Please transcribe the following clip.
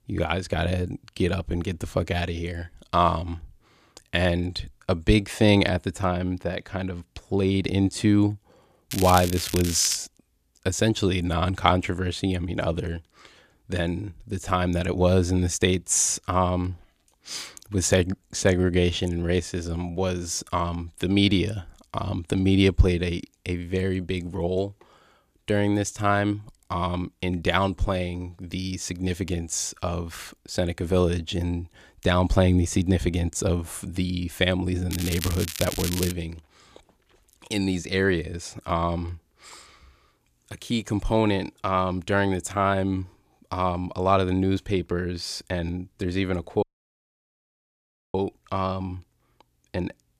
You guys gotta get up and get the fuck out of here. Um, and a big thing at the time that kind of played into why this was essentially non controversy, I mean, other than the time that it was in the States um, with seg- segregation and racism, was um, the media. Um, the media played a, a very big role during this time. Um, in downplaying the significance of seneca village and downplaying the significance of the families and the neighborhoods that were living in these areas um, a key component um, during the time um, a lot of the newspapers and there's even a quote um, an